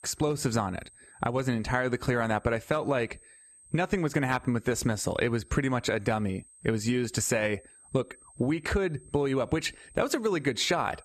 on it. I wasn't entirely clear on that, but I felt like nothing was going to happen with this missile. It was pretty much a dummy. It was used to say, look, we could blow you up which that was a really good shot